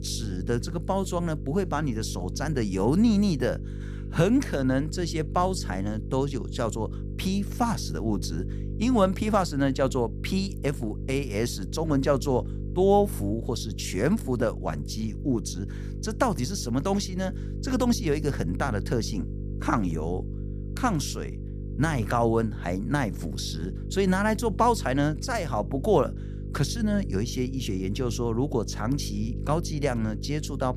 纸的这个包装呢，不会把你的手沾的油腻腻的？很可能这些包材呢，都有叫做 Pfas 的物质。英文 Pfas 呢叫做 Pfas，中文叫做多氟或是全氟的烷基物质。这到底是什么东西呢？这个东西有一个很大的特性，抗油。抗水、耐高温还耐腐蚀，所以拿来做包材呢，再好不过了。可是呢，有一些医学研究说，如果长期高剂量呢接触到